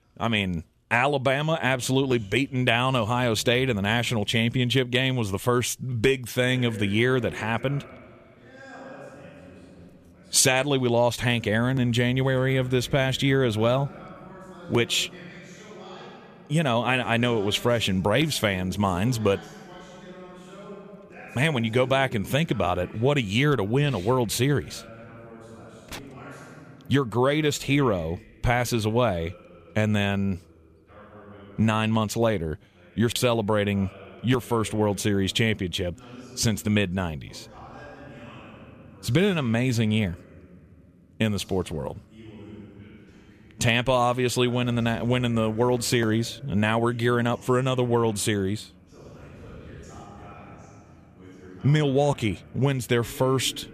I mean, Alabama absolutely beating down Ohio State in the National Championship game was the first big thing of the year that happened. Sadly, we lost Hank Aaron in January of this past year as well, which, you know, I, I know it was fresh in Braves fans' minds, but... Man, when you go back and think about it, what a year to win a World Series. Your greatest hero passes away, and then nine months later, you're celebrating your first World Series championship since the mid 90s. It's been an amazing year in the sports world. Tampa obviously winning the, winning the World Series, and now we're gearing up for another World Series. Milwaukee wins their first